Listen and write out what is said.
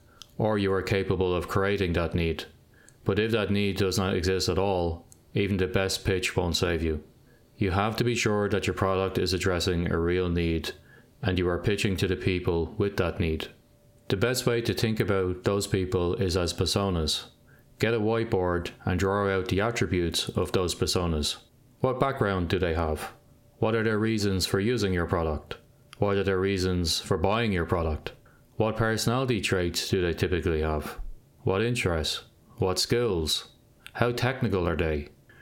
or you are capable of creating that need. But if that need does not exist at all, even the best pitch won't save you. You have to be sure that your product is addressing a real need and you are pitching to the people with that need. The best way to think about those people is as personas. Get a whiteboard and draw out the attributes of those personas. What background do they have? What are their reasons for using your product? What are their reasons for buying your product? What personality traits do they typically have? What interests? What skills? How technical are they?